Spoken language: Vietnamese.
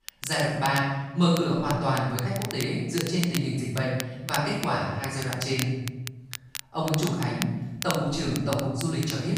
Giai đoạn 3, mở cửa hoàn toàn với khách quốc tế dựa trên tình hình dịch bệnh và kết quả hai giai đoạn trên. Ông Nguyễn Trùng Khánh, Tổng cục trưởng Tổng cục Du lịch cho